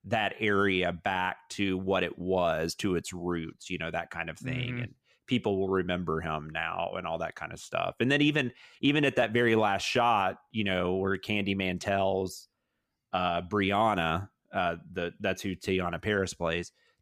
that area back to what it was, to its roots, you know, that kind of thing. Mm-hmm. And people will remember him now and all that kind of stuff. And then even even at that very last shot, you know, where Candyman tells uh Brianna, uh the that's who Tiana Paris plays,